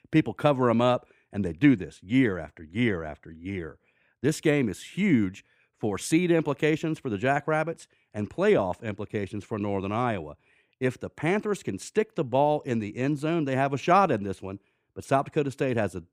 People cover them up. And they do this year after year after year. This game is huge for seed implications for the Jackrabbits and playoff implications for Northern Iowa. If the Panthers can stick the ball in the end zone, they have a shot in this one, but South Dakota State has the